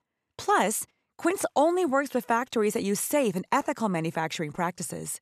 Plus, Quince only works with factories that use safe and ethical manufacturing practices.